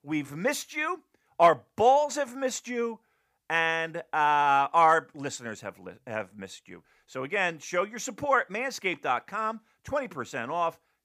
We've missed you. Our balls have missed you. And uh, our listeners have, li- have missed you. So again, show your support manscaped.com, 20% off.